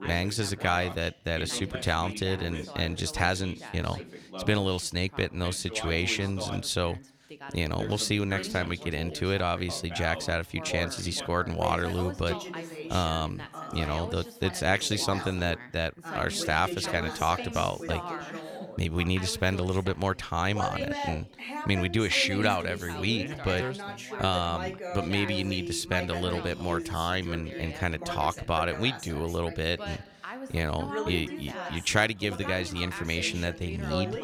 Mangs is a guy that, that is super talented and, and just hasn't, you know, he's been a little snake bit in those situations. And so, you know, we'll see you next time we get into it. Obviously, Jack's had a few chances. He scored in Waterloo, but, um, you know, the, it's actually something that, that our staff has kind of talked about. Like maybe we need to spend a little bit more time on it. And I mean, we do a shootout every week, yeah, but um, but maybe you need to spend a little bit more time and, and kind of talk about it. And we do a little bit, and you know, you, you you try to give the guys the information that they need,